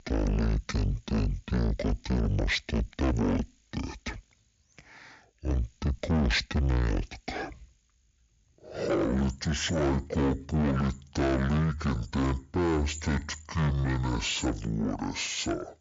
liikenteen tiukat ilmastotavoitteet. Antti Koistinen jatkaa. Hallitus aikoo puolittaa liikenteen päästöt kymmenessä vuodessa.